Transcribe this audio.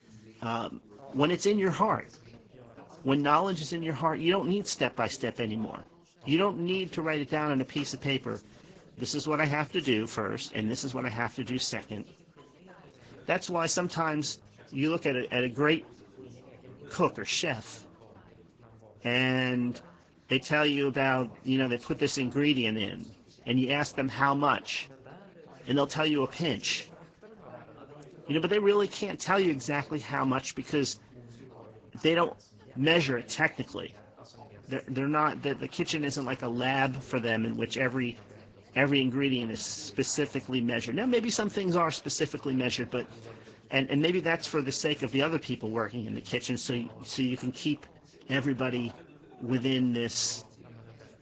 um, when it's in your heart, when knowledge is in your heart, you don't need step by step anymore. You don't need to write it down on a piece of paper. This is what I have to do first, and this is what I have to do second. That's why sometimes you look at a, at a great cook or chef and they tell you about you know they put this ingredient in and you ask them how much and they'll tell you a pinch you know but they really can't tell you exactly how much because they don't measure it technically they're, they're not that the kitchen isn't like a lab for them in which every every ingredient is specifically measured now maybe some things are specifically measured but and, and maybe that's for the sake of the other people working in the kitchen, so you, so you can keep everybody within this